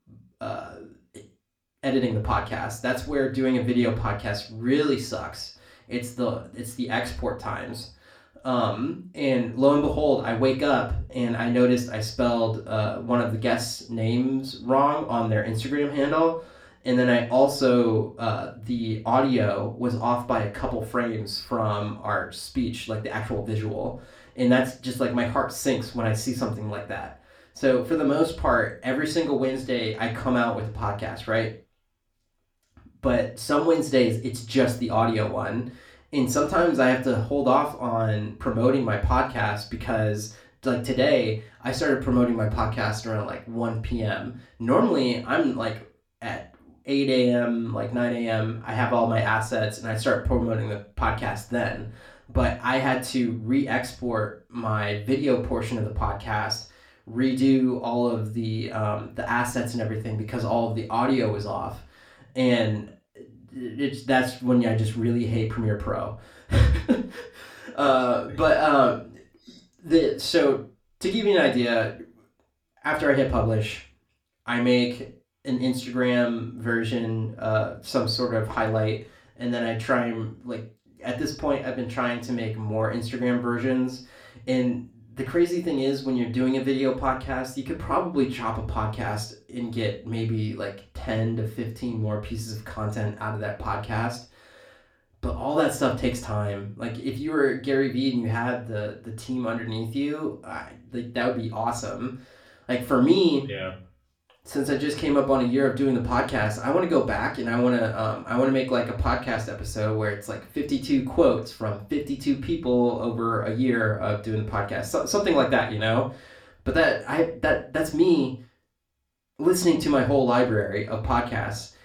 uh, editing the podcast. That's where doing a video podcast really sucks. It's the it's the export times. Um, and lo and behold, I wake up and I noticed I spelled uh one of the guests' names wrong on their Instagram handle, and then I also uh the audio was off by a couple frames from our speech, like the actual visual, and that's just like my heart sinks when I see something like that. So, for the most part, every single Wednesday I come out with a podcast, right? But some Wednesdays it's just the audio one. And sometimes I have to hold off on promoting my podcast because, like today, I started promoting my podcast around like one p.m. Normally, I'm like at eight a.m., like nine a.m. I have all my assets and I start promoting the podcast then. But I had to re-export my video portion of the podcast, redo all of the um, the assets and everything because all of the audio was off, and it's that's when i just really hate premiere pro uh, but um, the, so to give you an idea after i hit publish i make an instagram version uh, some sort of highlight and then i try like at this point i've been trying to make more instagram versions and the crazy thing is when you're doing a video podcast, you could probably chop a podcast and get maybe like 10 to 15 more pieces of content out of that podcast. But all that stuff takes time. Like if you were Gary Vee and you had the the team underneath you, I, like that would be awesome. Like for me, yeah since i just came up on a year of doing the podcast i want to go back and i want to um, i want to make like a podcast episode where it's like 52 quotes from 52 people over a year of doing the podcast so, something like that you know but that i that that's me listening to my whole library of podcasts